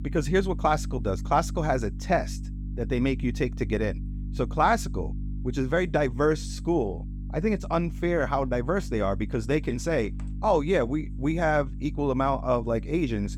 because here's what classical does. Classical has a test that they make you take to get in. So classical, which is a very diverse school, i think it's unfair how diverse they are because they can say oh yeah we, we have equal amount of like asians